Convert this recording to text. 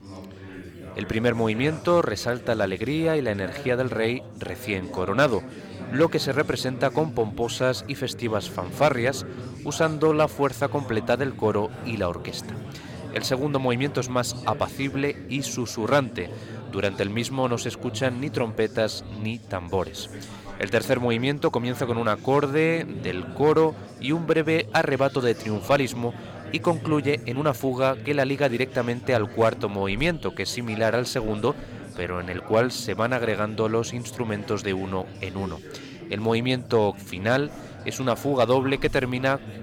El primer movimiento resalta la alegría y la energía del rey recién coronado, lo que se representa con pomposas y festivas fanfarrias usando la fuerza completa del coro y la orquesta. El segundo movimiento es más apacible y susurrante. Durante el mismo no se escuchan ni trompetas ni tambores. El tercer movimiento comienza con un acorde del coro y un breve arrebato de triunfalismo y concluye en una fuga que la liga directamente al cuarto movimiento, que es similar al segundo, pero en el cual se van agregando los instrumentos de uno en uno. El movimiento final es una fuga doble que termina